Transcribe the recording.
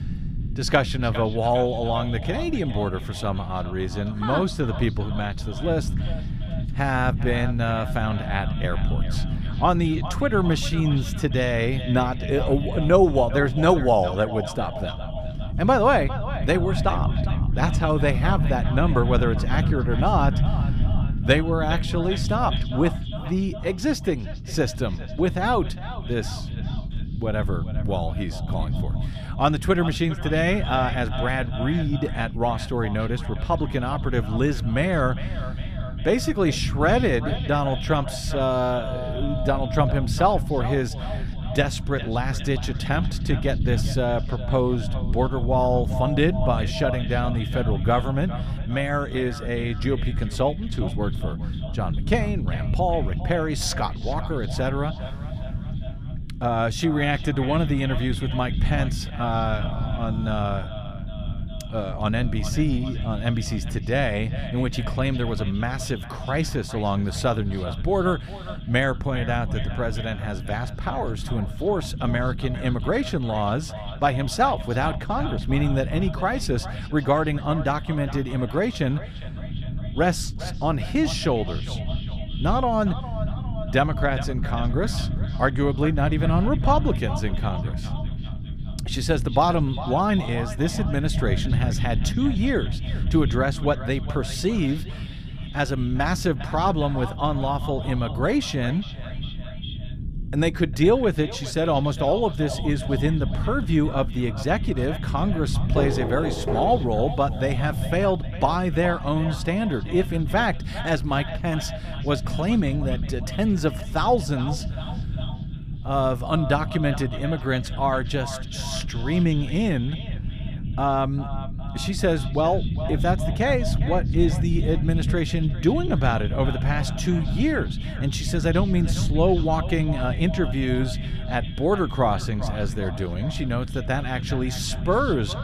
discussion of a wall along the Canadian border for some odd reason. Huh. Most of the people who match this list have been uh, found at airports. On the Twitter machines today, not uh, no wall. There's no wall that would stop them. And by the way, they were stopped. That's how they have that number. Whether it's accurate or not, they were actually stopped with the existing system without this whatever wall he's calling for. On the Twitter machines today, uh, as Brad Reed at Raw Story noticed, Republican operative Liz Mayer basically shredded Donald Trump's uh, Donald Trump himself for his. Desperate last ditch attempt to get this uh, proposed border wall funded by shutting down the federal government. Mayor is a GOP consultant who has worked for John McCain, Rand Paul, Rick Perry, Scott Walker, etc. She reacted to one of the interviews with Mike Pence uh, on. uh, on NBC, on NBC's Today, in which he claimed there was a massive crisis along the southern U.S. border, Mayor pointed out that the president has vast powers to enforce American immigration laws by himself without Congress, meaning that any crisis regarding undocumented immigration rests on his shoulders, not on Democrats in Congress, arguably not even on Republicans in Congress. She says the bottom line is this administration has had two years to address what they perceive as a massive problem with unlawful immigration, and they could deal with it. She said almost all of this is within the purview of the executive. Congress plays a very small role, but they have failed by their own standard. If, in fact, as Mike Pence was claiming, that tens of thousands. Of undocumented immigrants are just streaming in. Um, she says, Well, if that's the case, what is the administration doing about it over the past two years? And she says, I don't mean slow walking uh, interviews at border crossings as they're doing. She notes that that actually spurs